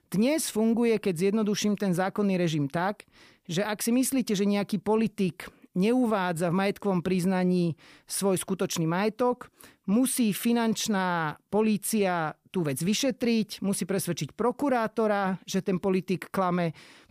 Dnes funguje, keď zjednoduším ten zákonný režim tak, že ak si myslíte, že nejaký politik neuvádza v majetkovom priznaní svoj skutočný majetok, musí finančná polícia tú vec vyšetriť, musí presvedčiť prokurátora, že ten politik klame.